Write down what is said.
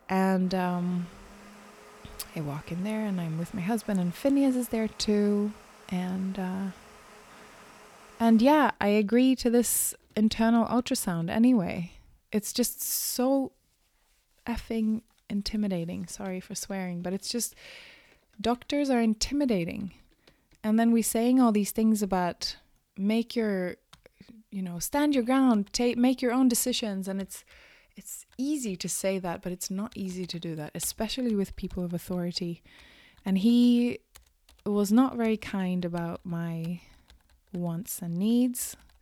and um, i walk in there and i'm with my husband and phineas is there too and uh and yeah i agree to this internal ultrasound anyway it's just so effing intimidating sorry for swearing but it's just doctors are intimidating and then we're saying all these things about make your you know stand your ground take make your own decisions and it's it's easy to say that but it's not easy to do that especially with people of authority and he was not very kind about my wants and needs